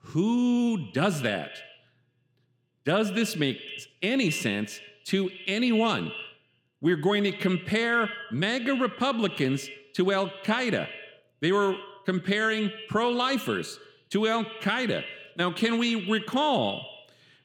who does that? Does this make any sense to anyone? We're going to compare mega Republicans to Al Qaeda. They were comparing pro-lifers to Al Qaeda. Now, can we recall?